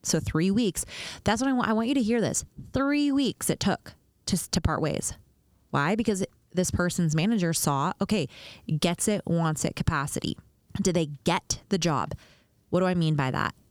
So three weeks. That's what I want. I want you to hear this. Three weeks it took just to, to part ways. Why? Because this person's manager saw okay, gets it, wants it, capacity. Do they get the job? What do I mean by that?